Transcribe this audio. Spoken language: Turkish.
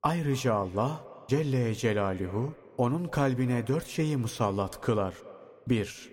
Ayrıca Allah Celle Celaluhu onun kalbine dört şeyi musallat kılar.